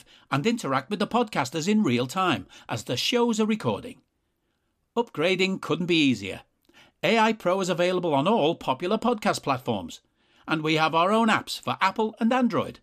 and interact with the podcasters in real time as the shows are recording. Upgrading couldn't be easier. AI Pro is available on all popular podcast platforms, and we have our own apps for Apple and Android.